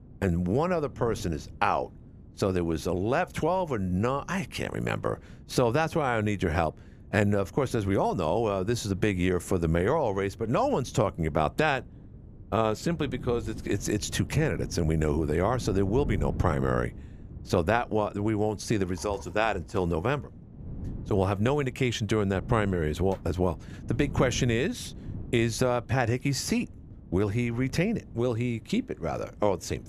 and one other person is out. So there was a 12 or not, I can't remember. So that's why I need your help. And of course, as we all know, uh, this is a big year for the mayoral race, but no one's talking about that uh, simply because it's, it's, it's two candidates and we know who they are, so there will be no primary. So that wa- we won't see the results of that until November. So we'll have no indication during that primary as well as well. The big question is, is uh, Pat Hickey's seat? will he retain it will he keep it rather oh the same